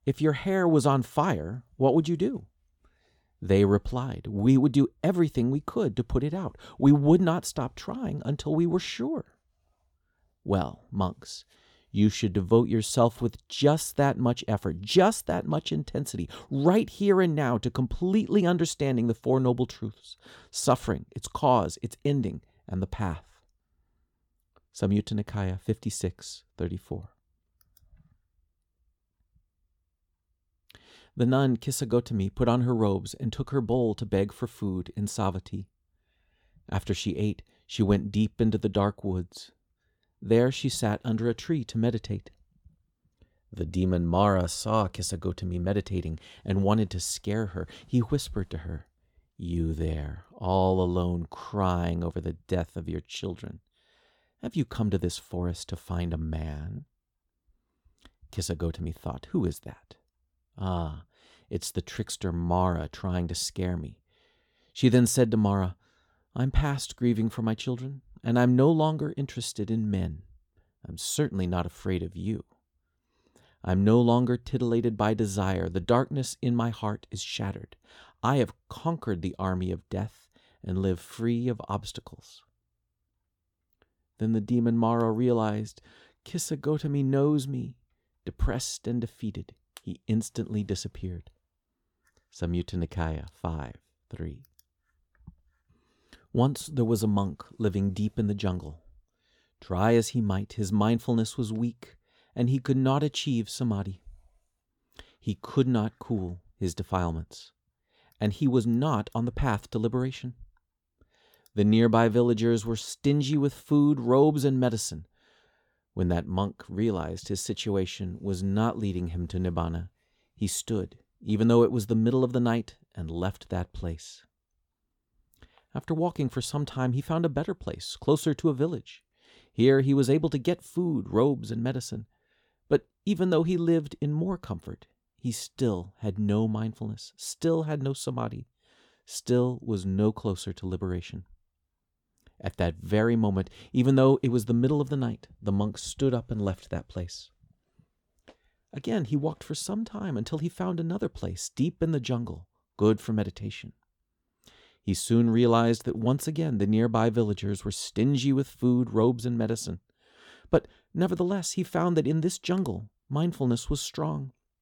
"If your hair was on fire, what would you do?" They replied, "We would do everything we could to put it out. We would not stop trying until we were sure." Well, monks, you should devote yourself with just that much effort, just that much intensity, right here and now to completely understanding the Four Noble Truths, suffering, its cause, its ending, and the path. Samyutta Nikaya 56, The nun Kisagotami put on her robes and took her bowl to beg for food in Savati. After she ate, she went deep into the dark woods. There she sat under a tree to meditate. The demon Mara saw Kisagotami meditating and wanted to scare her. He whispered to her, You there, all alone crying over the death of your children. Have you come to this forest to find a man? Kisagotami thought, Who is that? Ah, it's the trickster Mara trying to scare me. She then said to Mara, I'm past grieving for my children. And I'm no longer interested in men. I'm certainly not afraid of you. I'm no longer titillated by desire, the darkness in my heart is shattered. I have conquered the army of death and live free of obstacles. Then the demon Mara realized Kisagotami knows me. Depressed and defeated, he instantly disappeared. Samyutta five three. Once there was a monk living deep in the jungle. Try as he might, his mindfulness was weak, and he could not achieve samadhi. He could not cool his defilements, and he was not on the path to liberation. The nearby villagers were stingy with food, robes, and medicine. When that monk realized his situation was not leading him to nibbana, he stood, even though it was the middle of the night, and left that place. After walking for some time, he found a better place, closer to a village. Here he was able to get food, robes, and medicine. But even though he lived in more comfort, he still had no mindfulness, still had no samadhi, still was no closer to liberation. At that very moment, even though it was the middle of the night, the monk stood up and left that place. Again he walked for some time until he found another place, deep in the jungle, good for meditation. He soon realized that once again the nearby villagers were stingy with food, robes, and medicine. But nevertheless, he found that in this jungle, mindfulness was strong.